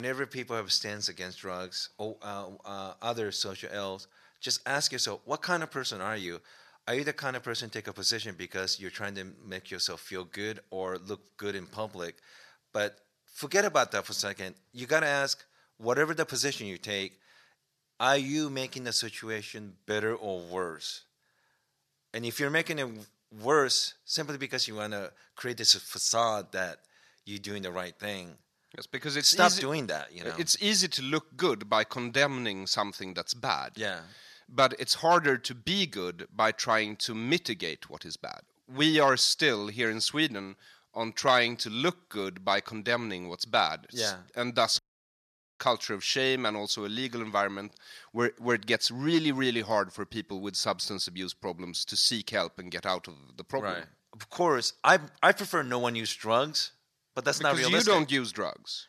people have stance against drugs or oh, uh, uh, other social ills just ask yourself what kind of person are you are you the kind of person to take a position because you're trying to make yourself feel good or look good in public but forget about that for a second you got to ask whatever the position you take are you making the situation better or worse and if you're making it worse simply because you want to create this facade that you're doing the right thing yes, because it's stop easy, doing that you know it's easy to look good by condemning something that's bad yeah but it's harder to be good by trying to mitigate what is bad. We are still here in Sweden on trying to look good by condemning what's bad, yeah. and thus culture of shame and also a legal environment where, where it gets really, really hard for people with substance abuse problems to seek help and get out of the problem. Right. Of course, I I prefer no one use drugs, but that's because not realistic. Because you don't use drugs.